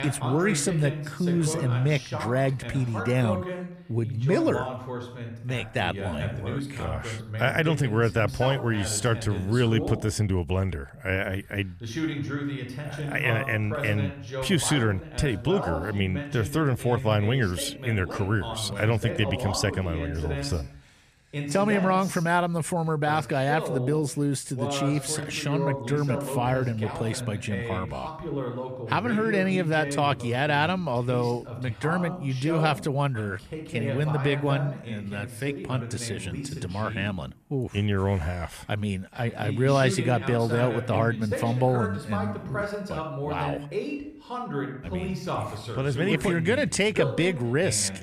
It's worrisome that Kuz and Mick dragged PD down. Would Miller make that line work? Gosh. I-, I don't think we're at that point where you start to really put this into a blender. I do I- I- uh, and and and Pew Suter and Teddy Bluger. I mean, they're third and fourth line wingers in their careers. I don't think they become second line wingers all of a sudden. Tell me I'm wrong, from Adam, the former Bath guy. After the Bills lose to the Chiefs, Sean McDermott fired and replaced by Jim Harbaugh. Haven't heard any of that talk yet, Adam. Although McDermott, you do have to wonder. Can he win the big one and that fake punt decision to DeMar Hamlin Oof. in your own half? I mean, I, I realize he got bailed out with the Hardman fumble, and, and but wow, I mean, but as many if po- you're going to take a big risk